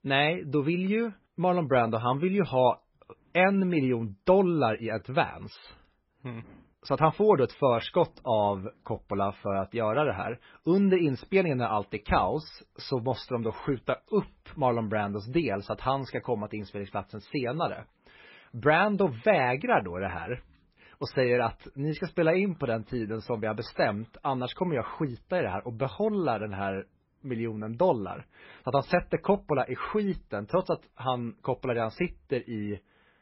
Nej, då vill ju Marlon Brando, han vill ju ha en miljon dollar i advance. Mm. Så att han får då ett förskott av Coppola för att göra det här. Under inspelningen är allt är kaos så måste de då skjuta upp Marlon Brandos del så att han ska komma till inspelningsplatsen senare. Brando vägrar då det här och säger att ni ska spela in på den tiden som vi har bestämt annars kommer jag skita i det här och behålla den här miljonen dollar. Så att han sätter Coppola i skiten trots att han Coppola redan sitter i